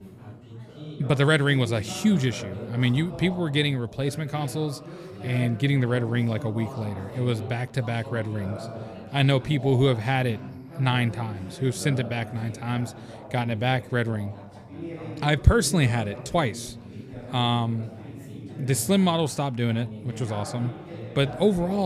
but the Red Ring was a huge issue. I mean, you people were getting replacement consoles and getting the Red Ring like a week later. It was back to back Red Rings. I know people who have had it nine times, who sent it back nine times, gotten it back, Red Ring. I've personally had it twice. Um, the slim model stopped doing it, which was awesome. But